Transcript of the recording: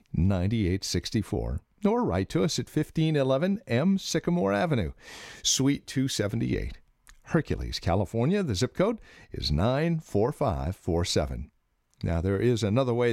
9864 or write to us at 1511 m sycamore avenue suite 278 hercules california the zip code is 94547 now, there is another way